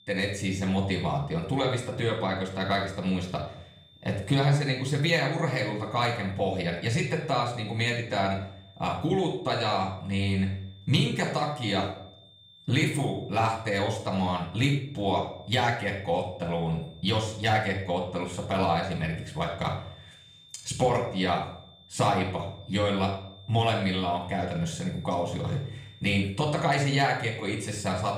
etsii sen motivaation, tulevista työpaikoista ja kaikista muista. Et kyllähän se, niin kuin se vie urheilulta kaiken pohjan. Ja sitten taas niin kuin mietitään kuluttajaa, niin minkä takia lifu lähtee ostamaan lippua jääkiekkootteluun, jos jääkiekkoottelussa pelaa esimerkiksi vaikka sportia ja Saipa, joilla molemmilla on käytännössä niinku kausi ohi, niin totta kai se jääkiekko itsessään